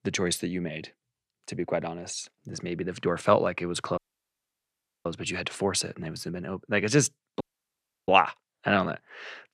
the choice that you made. To be quite honest, is maybe the door felt like it was closed, but you had to force it and it was it been open. Like it's just blah. I don't